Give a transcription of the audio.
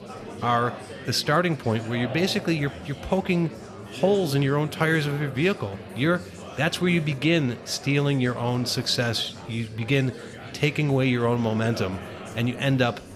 are the starting point where you're basically you're, you're poking holes in your own tires of your vehicle you're that's where you begin stealing your own success you begin taking away your own momentum and you end up